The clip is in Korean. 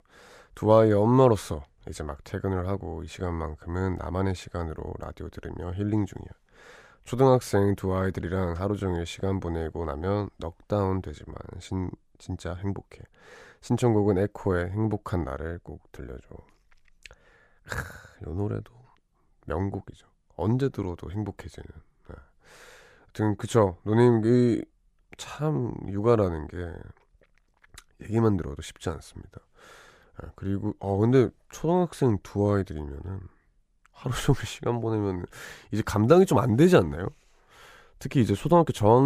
두 아이의 엄마로서 이제 막 퇴근을 하고 이 시간만큼은 나만의 시간으로 라디오 들으며 힐링 중이야. 초등학생 두 아이들이랑 하루 종일 시간 보내고 나면 넉 다운 되지만 신, 진짜 행복해. 신청곡은 에코의 행복한 날을 꼭 들려줘. 이 노래도 명곡이죠. 언제 들어도 행복해지는. 그죠, 노님 그참 육아라는 게 얘기만 들어도 쉽지 않습니다. 아, 그리고 어 근데 초등학생 두 아이들이면은 하루 종일 시간 보내면 이제 감당이 좀안 되지 않나요? 특히 이제 초등학교